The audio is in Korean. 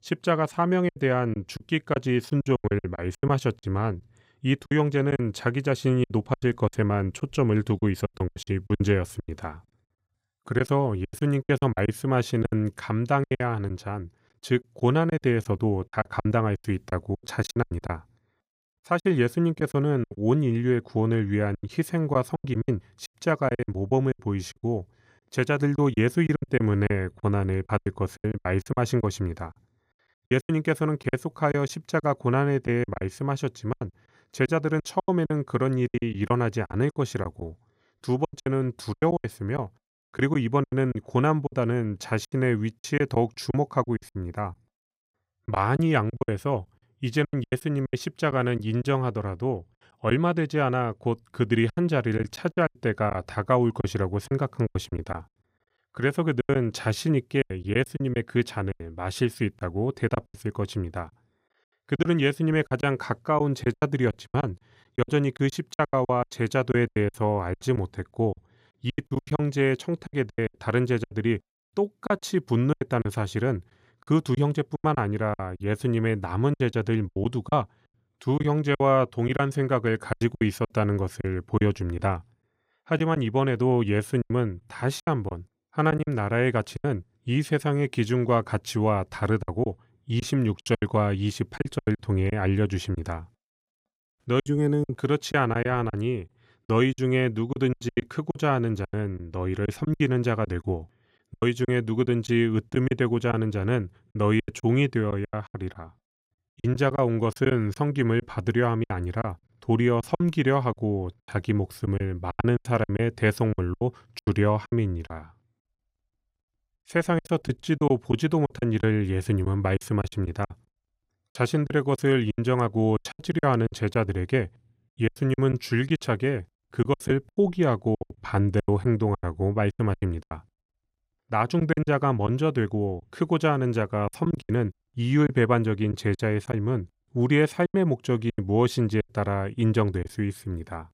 십자가 사명에 대한 죽기까지 순종을 말씀하셨지만, 이두 형제는 자기 자신이 높아질 것에만 초점을 두고 있었던 것이 문제였습니다. 그래서 예수님께서 말씀하시는 감당해야 하는 잔, 즉, 고난에 대해서도 다 감당할 수 있다고 자신합니다. 사실 예수님께서는 온 인류의 구원을 위한 희생과 성김인 십자가의 모범을 보이시고, 제자들도 예수 이름 때문에 고난을 받을 것을 말씀하신 것입니다. 예수님께서는 계속하여 십자가 고난에 대해 말씀하셨지만, 제자들은 처음에는 그런 일이 일어나지 않을 것이라고, 두 번째는 두려워했으며, 그리고 이번에는 고난보다는 자신의 위치에 더욱 주목하고 있습니다. 많이 양보해서, 이제는 예수님의 십자가는 인정하더라도 얼마 되지 않아 곧 그들이 한 자리를 차지할 때가 다가올 것이라고 생각한 것입니다. 그래서 그들은 자신있게 예수님의 그 잔을 마실 수 있다고 대답했을 것입니다. 그들은 예수님의 가장 가까운 제자들이었지만 여전히 그 십자가와 제자도에 대해서 알지 못했고 이두 형제의 청탁에 대해 다른 제자들이 똑같이 분노했다는 사실은 그두 형제뿐만 아니라 예수님의 남은 제자들 모두가 두 형제와 동일한 생각을 가지고 있었다는 것을 보여줍니다. 하지만 이번에도 예수님은 다시 한번 하나님 나라의 가치는 이 세상의 기준과 가치와 다르다고 26절과 28절을 통해 알려주십니다. 너희 중에는 그렇지 않아야 하나니 너희 중에 누구든지 크고자 하는 자는 너희를 섬기는 자가 되고 너희 중에 누구든지 으뜸이 되고자 하는 자는 너희의 종이 되어야 하리라. 인자가 온 것은 섬김을 받으려 함이 아니라 도리어 섬기려 하고 자기 목숨을 많은 사람의 대속물로 주려 함이니라. 세상에서 듣지도 보지도 못한 일을 예수님은 말씀하십니다. 자신들의 것을 인정하고 찾으려 하는 제자들에게 예수님은 줄기차게 그것을 포기하고 반대로 행동하라고 말씀하십니다. 나중 된 자가 먼저 되고 크고자 하는 자가 섬기는 이율배반적인 제자의 삶은 우리의 삶의 목적이 무엇인지에 따라 인정될 수 있습니다.